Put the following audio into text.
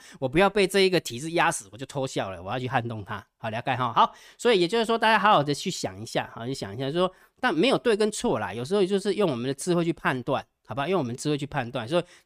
好？我不要被这一个体制压死，我就偷笑了。我要去撼动它，好了解好好，所以也就是说，大家好好的去想一下好，你想一下，就是、说但没有对跟错啦，有时候就是用我们的智慧去判断，好吧？用我们智慧去判断，所以